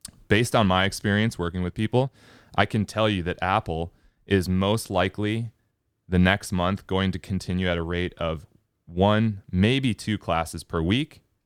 Based on my experience working with people, I can tell you that Apple is most likely the next month going to continue at a rate of one maybe two classes per week